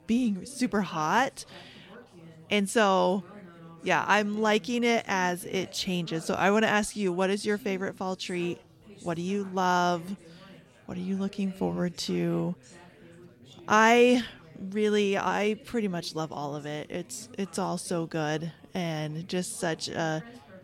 being super hot. And so yeah, I'm liking it as it changes. So I want to ask you what is your favorite fall treat? What do you love? What are you looking forward to? I really I pretty much love all of it. It's it's all so good and just such a